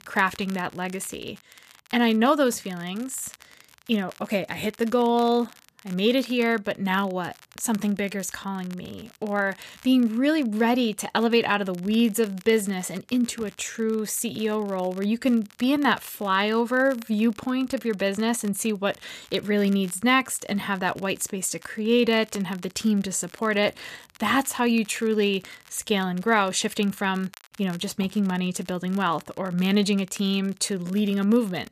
crafting that legacy. And I know those feelings. You know, okay, I hit the goal, I made it here, but now what? something bigger is calling me or being really ready to elevate out of the weeds of business and into a true CEO role where you can be in that flyover viewpoint of your business and see what it really needs next and have that white space to create it and have the team to support it that's how you truly scale and grow shifting from you know just making money to building wealth or managing a team to leading a movement